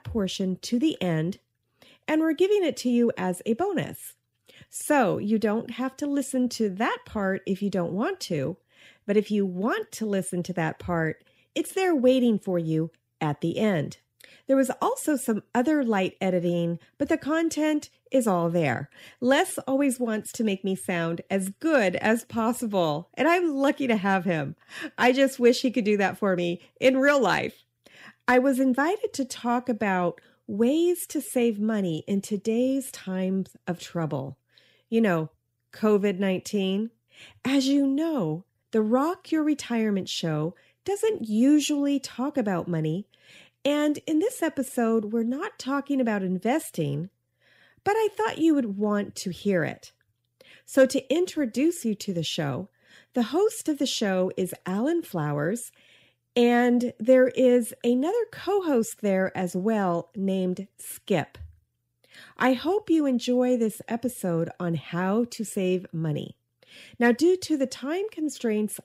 portion to the end and we're giving it to you as a bonus. So you don't have to listen to that part if you don't want to, but if you want to listen to that part, it's there waiting for you at the end. There was also some other light editing, but the content is all there. Les always wants to make me sound as good as possible, and I'm lucky to have him. I just wish he could do that for me in real life. I was invited to talk about ways to save money in today's times of trouble. You know, COVID 19. As you know, the Rock Your Retirement show doesn't usually talk about money. And in this episode, we're not talking about investing. But I thought you would want to hear it. So, to introduce you to the show, the host of the show is Alan Flowers, and there is another co host there as well named Skip. I hope you enjoy this episode on how to save money. Now, due to the time constraints